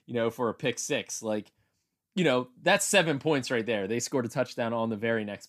you know, for a pick six. Like, you know, that's seven points right there. They scored a touchdown on the very